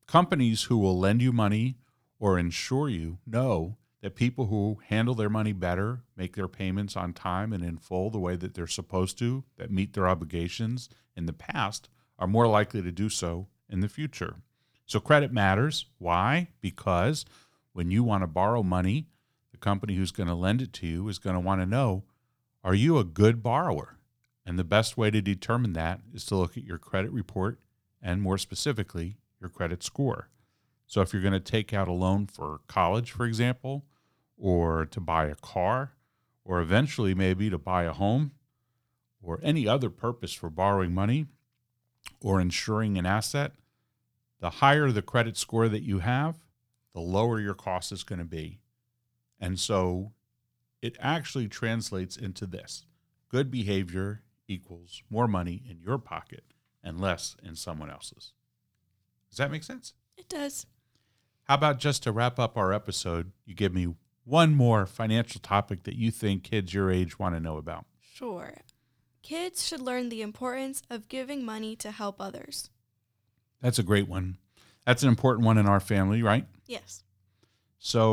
companies who will lend you money or insure you know that people who handle their money better, make their payments on time and in full the way that they're supposed to, that meet their obligations in the past, are more likely to do so in the future. So credit matters. Why? Because when you want to borrow money, the company who's going to lend it to you is going to want to know are you a good borrower? And the best way to determine that is to look at your credit report and more specifically, your credit score. So, if you're going to take out a loan for college, for example, or to buy a car, or eventually maybe to buy a home, or any other purpose for borrowing money or insuring an asset, the higher the credit score that you have, the lower your cost is going to be. And so, it actually translates into this good behavior equals more money in your pocket and less in someone else's. Does that make sense? It does. How about just to wrap up our episode, you give me one more financial topic that you think kids your age want to know about? Sure. Kids should learn the importance of giving money to help others. That's a great one. That's an important one in our family, right? Yes. So